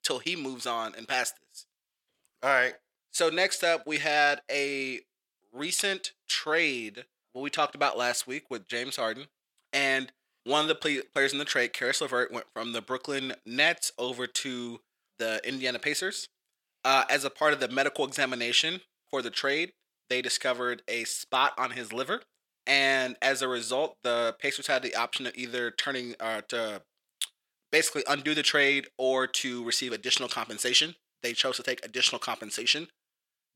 he moves on and past this. All right. So next up, we had a recent trade what we talked about last week with James Harden and one of the players in the trade, Karis Lavert, went from the Brooklyn Nets over to the Indiana Pacers. Uh, as a part of the medical examination for the trade, they discovered a spot on his liver. And as a result, the Pacers had the option of either turning uh, to basically undo the trade or to receive additional compensation. They chose to take additional compensation.